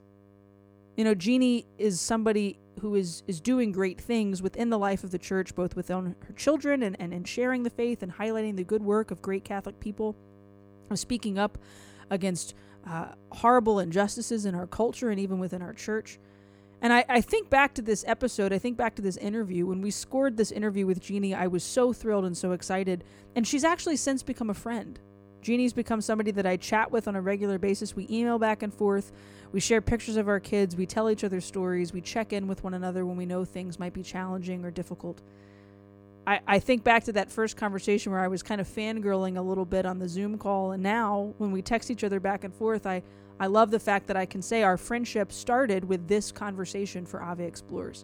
You know, Jeannie is somebody who is, is doing great things within the life of the church both with her children and in and, and sharing the faith and highlighting the good work of great catholic people speaking up against uh, horrible injustices in our culture and even within our church and I, I think back to this episode i think back to this interview when we scored this interview with jeannie i was so thrilled and so excited and she's actually since become a friend jeannie's become somebody that i chat with on a regular basis we email back and forth we share pictures of our kids we tell each other stories we check in with one another when we know things might be challenging or difficult i, I think back to that first conversation where i was kind of fangirling a little bit on the zoom call and now when we text each other back and forth I, I love the fact that i can say our friendship started with this conversation for ave explorers